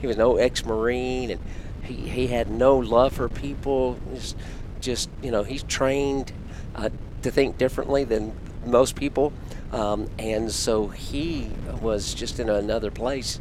was no an ex-marine and he, he had no love for people, just just, you know, he's trained uh, to think differently than most people. Um and so he was just in another place